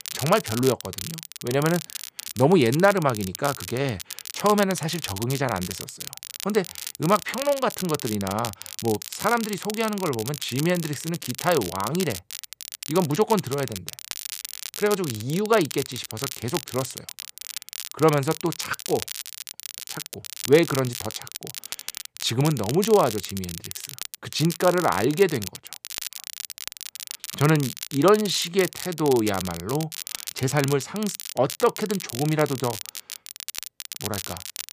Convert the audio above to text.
정말 별로였거든요. 왜냐면은 너무 옛날 음악이니까 그게 처음에는 사실 적응이 잘안 됐었어요. 그런데 음악 평론 같은 것들이나 뭐 사람들이 소개하는 걸 보면 지미 핸드릭스는 기타의 왕이래. 이건 무조건 들어야 된대. 그래가지고 이유가 있겠지 싶어서 계속 들었어요. 그러면서 또 찾고, 찾고, 왜 그런지 더 찾고. 지금은 너무 좋아하죠, 지미 앤드릭스. 그 진가를 알게 된 거죠. 저는 이런 식의 태도야말로 제 삶을 상, 어떻게든 조금이라도 더, 뭐랄까,